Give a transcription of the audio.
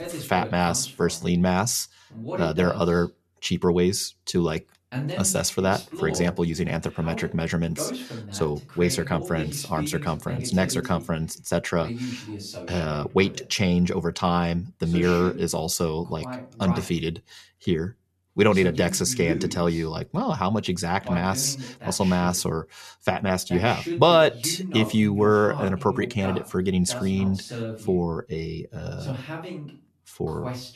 fat mass versus lean mass. Uh, there are other cheaper ways to like assess for that. For example, using anthropometric measurements, so waist circumference, arm circumference, neck circumference, etc. Uh, weight change over time. The mirror is also like undefeated here. We don't need a DEXA scan to tell you, like, well, how much exact mass, muscle mass, or fat mass do you have? But if you were an appropriate candidate for getting screened for a uh, for